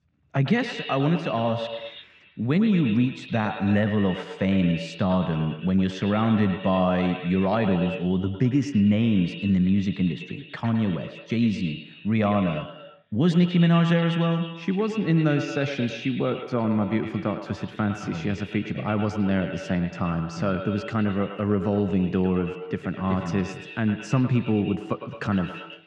I guess I wanted to ask. When you reach that level of fame and stardom, when you're surrounded by your idols or the biggest names in the music industry Kanye West, Jay Z, Rihanna was Nicki Minaj there as well? She wasn't in those sessions. She worked on My Beautiful Dark Twisted Fantasy. Oh, she has a feature, okay. but I wasn't there at the same time. Yeah. So there was kind of a, a revolving door of different artists, different artists, and some people would fo- kind of